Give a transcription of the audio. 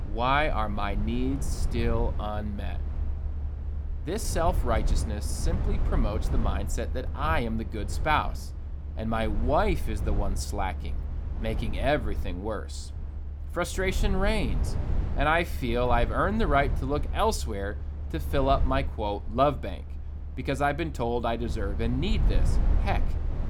Why are my needs still unmet? This self righteousness simply promotes the mindset that I am the good spouse, and my wife is the one slacking, making everything worse. Frustration reigns, and I feel I've earned the right to look elsewhere to fill up my quote, love bank because i've been told i deserve and need this heck